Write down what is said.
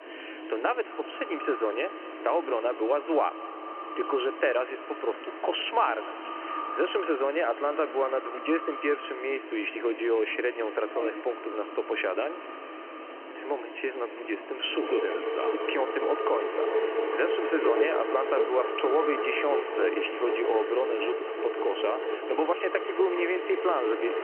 to nawet w poprzednim sezonie ta obrona była zła. Tylko że teraz jest po prostu koszmarna. W zeszłym sezonie Atlanta była na 21 miejscu, jeśli chodzi o średnią utraconych punktów na 100 posiadań. W tym momencie jest na 26, szóstym, czyli ta, piątym ta. od końca. W zeszłym sezonie Atlanta była w czołowej dziesiątce, jeśli chodzi o obronę rzutów spod kosza. No bo właśnie taki był mniej więcej plan, żeby